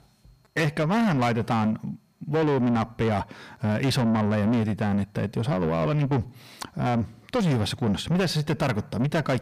Ehkä vähän laitetaan volyyminappia isommalle ja mietitään, että jos haluaa olla tosi hyvässä kunnossa, mitä se sitten tarkoittaa, mitä